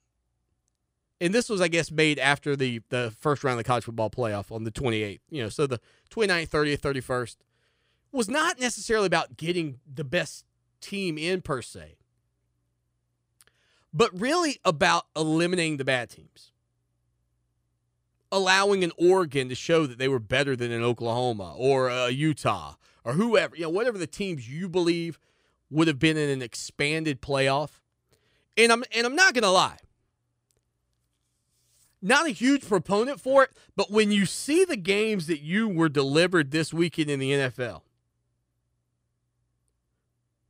and this was i guess made after the the first round of the college football playoff on the 28th you know so the 29th 30th 31st was not necessarily about getting the best team in per se but really about eliminating the bad teams Allowing an Oregon to show that they were better than an Oklahoma or a uh, Utah or whoever, you know, whatever the teams you believe would have been in an expanded playoff. And I'm and I'm not gonna lie, not a huge proponent for it, but when you see the games that you were delivered this weekend in the NFL,